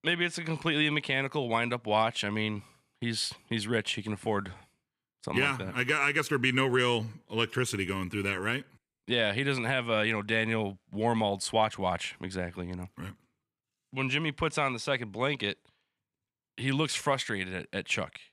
maybe it's a completely mechanical wind-up watch. I mean, he's he's rich. He can afford something yeah, like that. I, gu- I guess there'd be no real electricity going through that, right? Yeah, he doesn't have a you know Daniel Warmald Swatch watch exactly you know. Right. When Jimmy puts on the second blanket, he looks frustrated at, at Chuck.